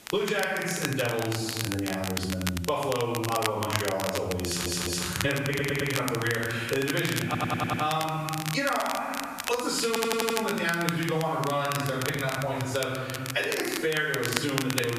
Blue Jackets and Devils, and then the Islanders, and then Buffalo, Ottawa, Montreal, as always, picking up the rear in the division. Um, You know, let's assume that the Islanders do go on a run. They start picking up points and stuff. I think it's fair to assume that they would